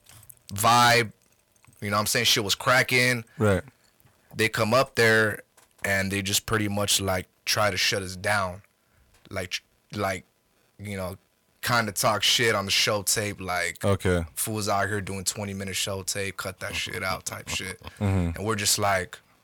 vibe. You know what I'm saying shit was cracking. Right. They come up there and they just pretty much like try to shut us down. Like, like, you know, kind of talk shit on the show tape. Like, okay. Fools out here doing 20 minute show tape. Cut that shit out, type shit. Mm-hmm. And we're just like,